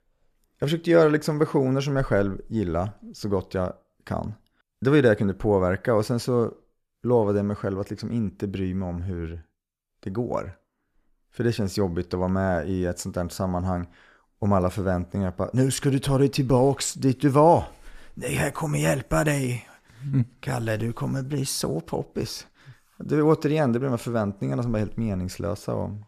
Jag försökte göra liksom versioner som jag själv gillade så gott jag kan. Det var ju det jag kunde påverka. Och sen så lovade jag mig själv att liksom inte bry mig om hur det går. För det känns jobbigt att vara med i ett sånt där sammanhang. om alla förväntningar på att, nu ska du ta dig tillbaka dit du var. nej här kommer hjälpa dig. Kalle, du kommer bli så poppis. Det är, återigen, det blir de här förväntningarna som är helt meningslösa. Och,